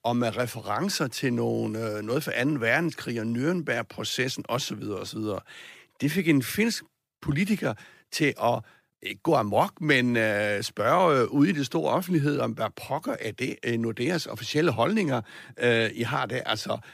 og med referencer til nogle, noget for anden verdenskrig og Nürnberg-processen osv. osv. Det fik en finsk politiker til at gå amok, men spørge ude i det store offentlighed, om hvad pokker er det, når deres officielle holdninger, I har det, altså